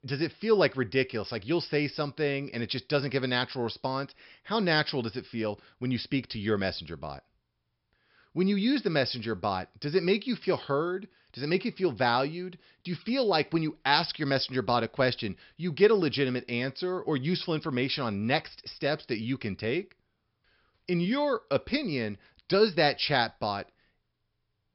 does it feel like ridiculous? Like you'll say something and it just doesn't give a natural response? How natural does it feel when you speak to your messenger bot? When you use the messenger bot, does it make you feel heard? Does it make you feel valued? Do you feel like when you ask your messenger bot a question, you get a legitimate answer or useful information on next steps that you can take? In your opinion, does that chat bot